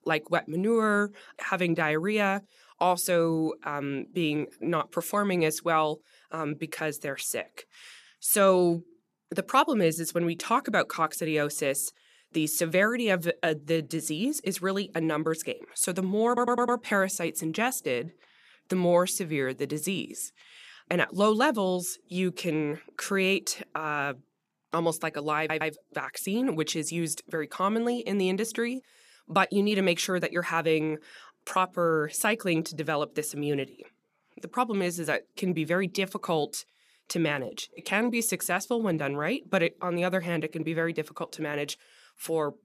like wet manure, having diarrhea, also um, being not performing as well um, because they're sick. So the problem is, is when we talk about coccidiosis, the severity of the, uh, the disease is really a numbers game. So the more parasites ingested, the more severe the disease. And at low levels, you can create uh, almost like a live vaccine, which is used very commonly in the industry. But you need to make sure that you're having proper cycling to develop this immunity. The problem is, is that it can be very difficult to manage. It can be successful when done right, but it, on the other hand, it can be very difficult to manage for